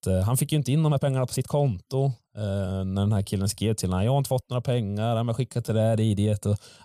eh, Han fick ju inte in de här pengarna på sitt konto eh, när den här killen skrev till honom. Jag har inte fått några pengar, jag har skicka till det här